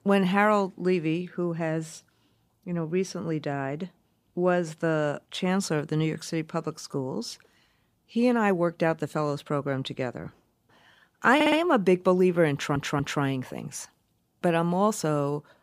when harold levy who has you know recently died was the chancellor of the new york city public schools he and i worked out the fellows program together i am a big believer in trying things but i'm also